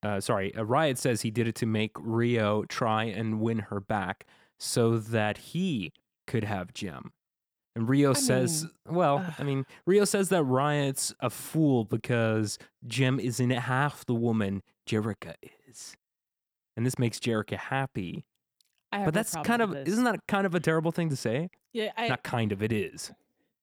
sorry, Riot says he did it to make Rio try and win her back so that he could have Jim. And Rio I says, mean, "Well, uh, I mean, Rio says that Riot's a fool because Jim isn't half the woman Jerica is." And this makes Jerica happy, but that's kind of isn't that kind of a terrible thing to say? Yeah, I, not kind of. It is.